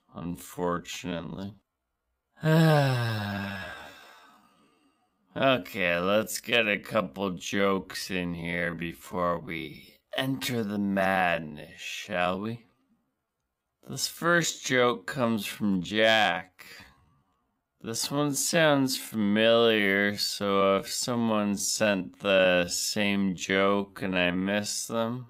unfortunately. okay, let's get a couple jokes in here before we enter the madness, shall we? This first joke comes from Jack. This one sounds familiar, so if someone sent the same joke and I missed them,